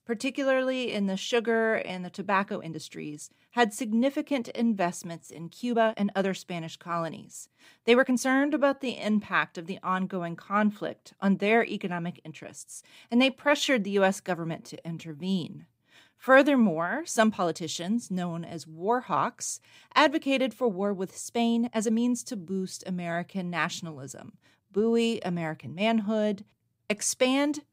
particularly in the sugar and the tobacco industries, had significant investments in Cuba and other Spanish colonies. They were concerned about the impact of the ongoing conflict on their economic interests, and they pressured the U.S. government to intervene. Furthermore, some politicians, known as war hawks, advocated for war with Spain as a means to boost American nationalism, buoy American manhood, Expand